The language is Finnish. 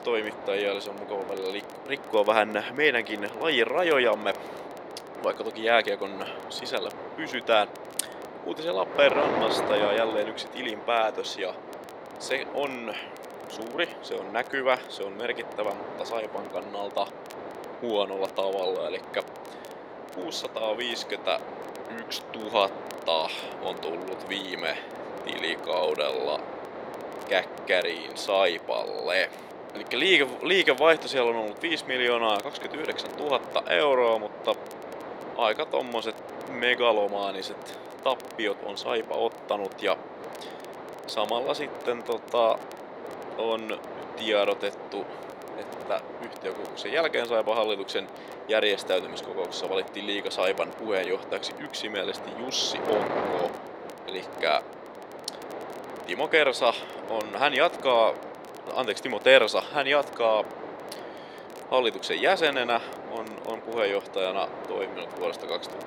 se on mukava välillä liik- rikkoa vähän meidänkin lajin rajojamme, vaikka toki jääkiekon sisällä pysytään. Uutisen Lappeen rannasta ja jälleen yksi tilinpäätös, ja se on suuri, se on näkyvä, se on merkittävä, mutta Saipan kannalta huonolla tavalla, eli 651 000 on tullut viime tilikaudella käkkäriin Saipalle. Eli liike, liikevaihto siellä on ollut 5 miljoonaa 29 000 euroa, mutta aika tommoset megalomaaniset tappiot on Saipa ottanut ja samalla sitten tota on tiedotettu että yhtiökokouksen jälkeen Saipan hallituksen järjestäytymiskokouksessa valittiin Liika Saipan puheenjohtajaksi yksimielisesti Jussi Okko, eli Timo Kersa on, hän jatkaa, anteeksi Timo Tersa, hän jatkaa hallituksen jäsenenä, on, on puheenjohtajana toiminut vuodesta